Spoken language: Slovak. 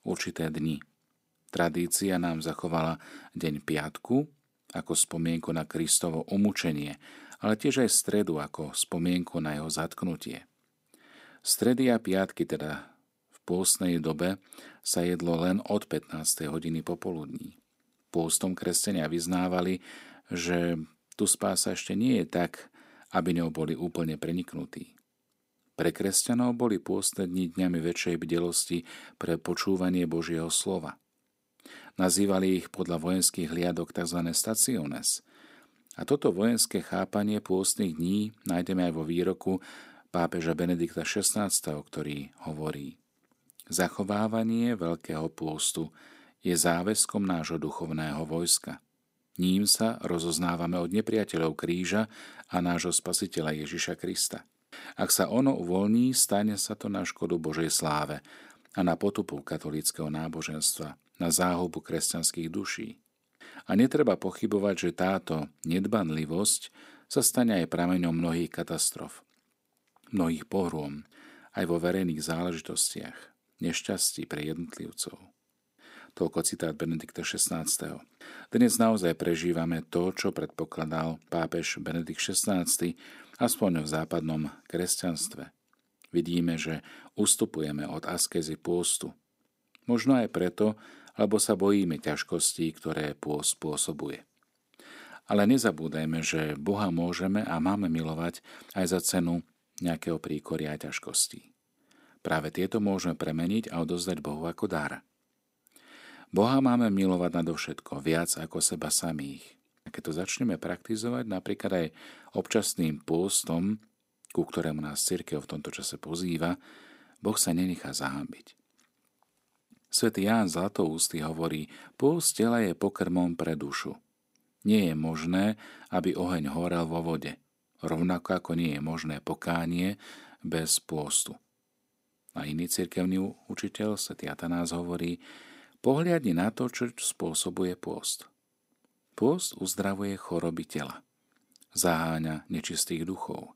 určité dni. Tradícia nám zachovala deň piatku, ako spomienku na Kristovo omúčenie ale tiež aj stredu ako spomienku na jeho zatknutie. Stredy a piatky, teda v pôstnej dobe, sa jedlo len od 15. hodiny popoludní. Pôstom krescenia vyznávali, že tu spása ešte nie je tak, aby ňou boli úplne preniknutí. Pre kresťanov boli poslednými dňami väčšej bdelosti pre počúvanie Božieho slova. Nazývali ich podľa vojenských hliadok tzv. staciones – a toto vojenské chápanie pôstnych dní nájdeme aj vo výroku pápeža Benedikta XVI, o ktorý hovorí. Zachovávanie veľkého pôstu je záväzkom nášho duchovného vojska. Ním sa rozoznávame od nepriateľov kríža a nášho spasiteľa Ježiša Krista. Ak sa ono uvoľní, stane sa to na škodu Božej sláve a na potupu katolického náboženstva, na záhubu kresťanských duší. A netreba pochybovať, že táto nedbanlivosť sa stane aj prameňom mnohých katastrof, mnohých pohrôm aj vo verejných záležitostiach, nešťastí pre jednotlivcov. Toľko citát Benedikta XVI. Dnes naozaj prežívame to, čo predpokladal pápež Benedikt XVI aspoň v západnom kresťanstve. Vidíme, že ustupujeme od askezy pôstu. Možno aj preto, alebo sa bojíme ťažkostí, ktoré spôsobuje. Ale nezabúdajme, že Boha môžeme a máme milovať aj za cenu nejakého príkoria a ťažkostí. Práve tieto môžeme premeniť a odozvať Bohu ako dára. Boha máme milovať nadovšetko, viac ako seba samých. A keď to začneme praktizovať, napríklad aj občasným pôstom, ku ktorému nás cirkev v tomto čase pozýva, Boh sa nenechá zahábiť. Svetý Ján Zlatou ústy hovorí, pôst tela je pokrmom pre dušu. Nie je možné, aby oheň horel vo vode, rovnako ako nie je možné pokánie bez pôstu. A iný cirkevný učiteľ, Svetý Atanás, hovorí, pohľadni na to, čo spôsobuje pôst. Pôst uzdravuje choroby tela, zaháňa nečistých duchov,